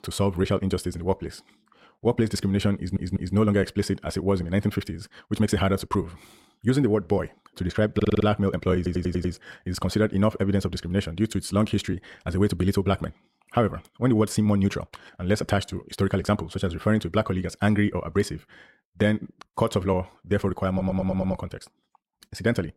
to solve racial injustice in the workplace workplace discrimination is no longer explicit as it was in the 1950s which makes it harder to prove using the word boy to describe black male employees is considered enough evidence of discrimination due to its long history as a way to belittle black men. However, when the words seem more neutral and less attached to historical examples, such as referring to a black colleague as angry or abrasive, then courts of law therefore require more context. Incidentally,